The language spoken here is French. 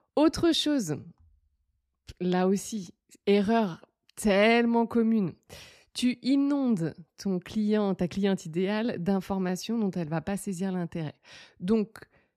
Autre chose, là aussi, erreur tellement commune, tu inondes ton client, ta cliente idéale, d'informations dont elle va pas saisir l'intérêt. Donc